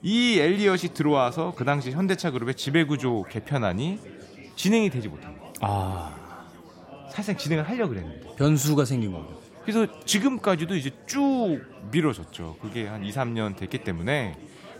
이 엘리엇이 들어와서 그당시 현대차그룹의 지배구조 개편안이 진행이 되지 못합니다 아~ 사실상 진행을 하려 그랬는데 변수가 생긴 거군요 그래서 지금까지도 이제 쭉 미뤄졌죠 그게 한 (2~3년) 됐기 때문에